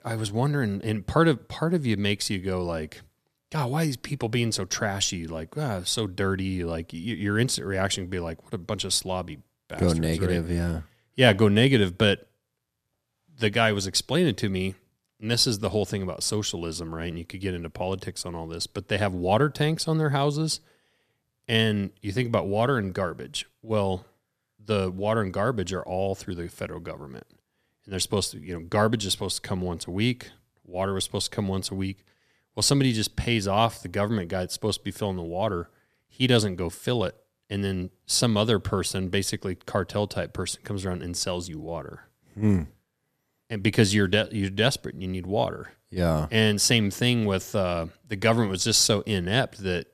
I was wondering, and part of part of you makes you go like, God, why are these people being so trashy, like ah, so dirty? Like you, your instant reaction would be like, what a bunch of slobby go bastards. Go negative, right? yeah, yeah. Go negative, but. The guy was explaining to me, and this is the whole thing about socialism, right? And you could get into politics on all this, but they have water tanks on their houses. And you think about water and garbage. Well, the water and garbage are all through the federal government. And they're supposed to, you know, garbage is supposed to come once a week. Water was supposed to come once a week. Well, somebody just pays off the government guy that's supposed to be filling the water. He doesn't go fill it. And then some other person, basically cartel type person, comes around and sells you water. Hmm. And because you're de- you're desperate and you need water. yeah, and same thing with uh, the government was just so inept that